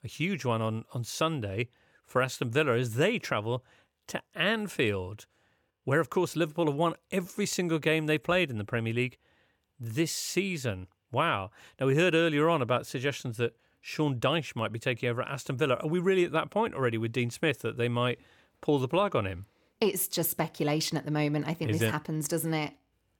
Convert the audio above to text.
a huge one on on Sunday for Aston Villa as they travel to Anfield, where of course Liverpool have won every single game they played in the Premier League. This season. Wow. Now we heard earlier on about suggestions that Sean Deich might be taking over at Aston Villa. Are we really at that point already with Dean Smith that they might pull the plug on him? It's just speculation at the moment. I think Is this it? happens, doesn't it?